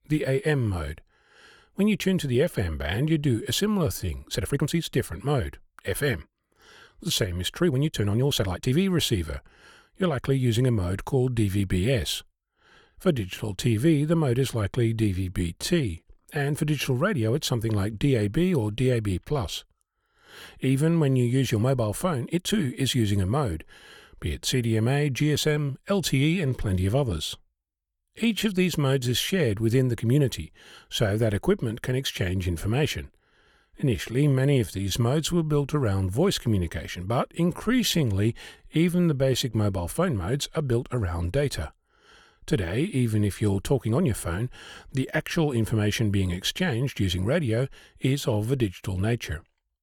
the AM mode. When you tune to the FM band, you do a similar thing, set of frequencies, different mode, FM. The same is true when you turn on your satellite TV receiver. You're likely using a mode called DVB-S. For digital TV, the mode is likely DVB-T, and for digital radio, it's something like DAB or DAB+. Even when you use your mobile phone, it too is using a mode, be it CDMA, GSM, LTE, and plenty of others. Each of these modes is shared within the community so that equipment can exchange information. Initially, many of these modes were built around voice communication, but increasingly, even the basic mobile phone modes are built around data. Today, even if you're talking on your phone, the actual information being exchanged using radio is of a digital nature.